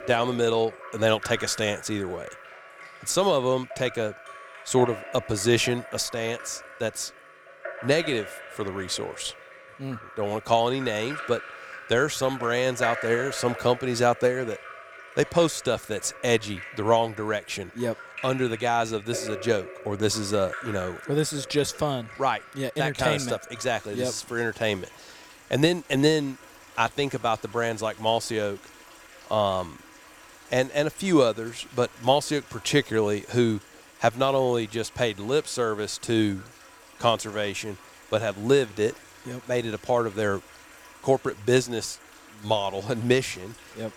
down the middle and they don't take a stance either way. And some of them take a sort of a position, a stance that's negative for the resource. Mm. Don't want to call any names, but there are some brands out there, some companies out there that they post stuff that's edgy, the wrong direction. Yep. Under the guise of this is a joke, or this is a you know, or this is just fun, right? Yeah, that entertainment. kind of stuff. Exactly, this yep. is for entertainment. And then, and then I think about the brands like Mossy Oak, um, and and a few others, but Mossy Oak particularly, who have not only just paid lip service to conservation, but have lived it, yep. made it a part of their corporate business model and mission, yep.